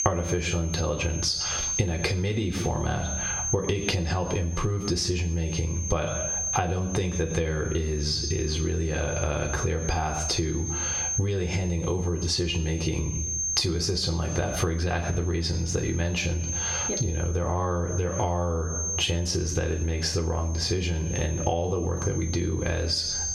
artificial intelligence in a committee format where it can help improve decision making but i don't think that there is is really a, a clear path to really handing over decision making to a system like that for exactly the reasons that you mentioned yep. you know there are there are Chances that it makes the wrong decision, and all the work that we do as